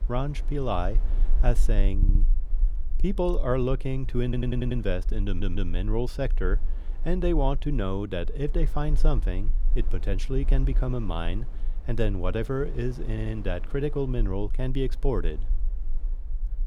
Ranj Pillai as saying, People are looking to invest in the mineral sector and they want to know that if they find something, it potentially can become a mine and then whatever is in that critical mineral can be exported.